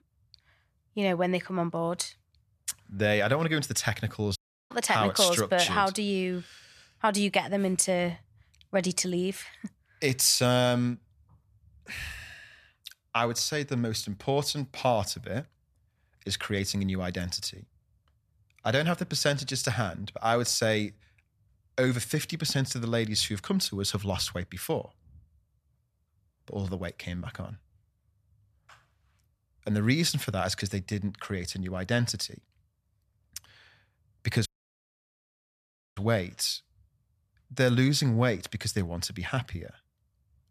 you know when they come on board? They I don't want to go into the technicals. not the technicals, how but how do you how do you get them into ready to leave? It's, um, I would say the most important part of it is creating a new identity. I don't have the percentages to hand, but I would say over 50% of the ladies who have come to us have lost weight before, but all the weight came back on. And the reason for that is because they didn't create a new identity. Because lose weight, they're losing weight because they want to be happier.